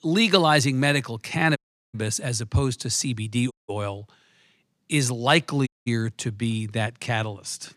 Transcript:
legalizing medical cannabis as opposed to cbd oil is likelier to be that catalyst